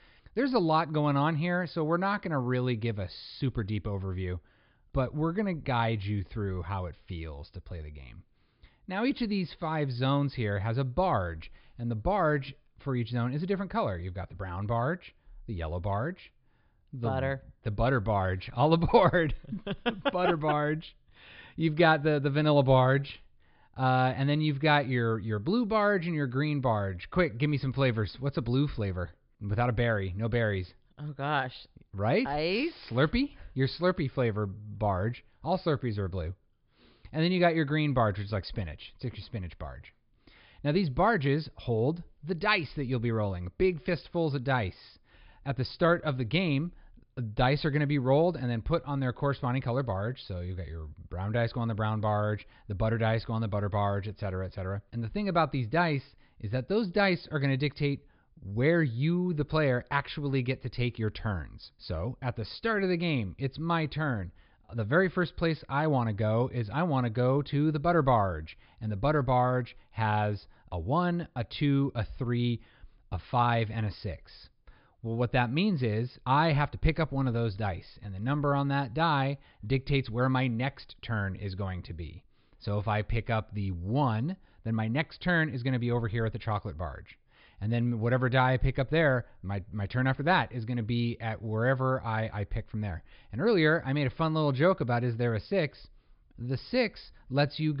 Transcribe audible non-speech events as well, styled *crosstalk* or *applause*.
There's a lot going on here, so we're not gonna really give a super deep overview, but we're gonna guide you through how it feels to play the game. Now each of these five zones here has a barge, and the barge for each zone is a different color. You've got the brown barge, the yellow barge. The, butter, the butter barge, all aboard, *laughs* butter barge. You've got the, the vanilla barge, uh, and then you've got your your blue barge and your green barge. Quick, give me some flavors. What's a blue flavor without a berry? No berries. Oh gosh. Right, Ice? Slurpee. Your Slurpee flavor barge. All Slurpees are blue. And then you got your green barge, which is like spinach. It's like your spinach barge. Now these barges hold the dice that you'll be rolling. Big fistfuls of dice at the start of the game dice are going to be rolled and then put on their corresponding color barge so you've got your brown dice go on the brown barge the butter dice go on the butter barge etc cetera, etc cetera. and the thing about these dice is that those dice are going to dictate where you the player actually get to take your turns so at the start of the game it's my turn the very first place i want to go is i want to go to the butter barge and the butter barge has a 1 a 2 a 3 a 5 and a 6 well what that means is I have to pick up one of those dice. And the number on that die dictates where my next turn is going to be. So if I pick up the one, then my next turn is gonna be over here at the chocolate barge. And then whatever die I pick up there, my my turn after that is gonna be at wherever I, I pick from there. And earlier I made a fun little joke about is there a six? The six lets you